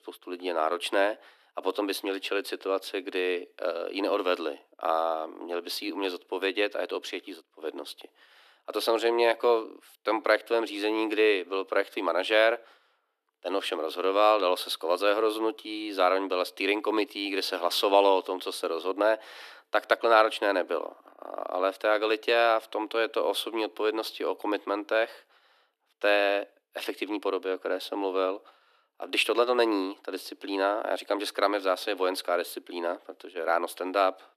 lidí je náročné. A potom bys měli čelit situaci, kdy ji neodvedli a měli bys si umět zodpovědět a je to o přijetí zodpovědnosti. A to samozřejmě jako v tom projektovém řízení, kdy byl projektový manažer, ten ovšem rozhodoval, dalo se skovat za jeho rozvnutí, zároveň byla steering committee, kde se hlasovalo o tom, co se rozhodne, tak takhle náročné nebylo. Ale v té agilitě a v tomto je to osobní odpovědnosti o komitmentech, v té efektivní podobě, o které jsem mluvil, a když tohle to není, ta disciplína, a já říkám, že Scrum je v zásadě vojenská disciplína, protože ráno stand-up,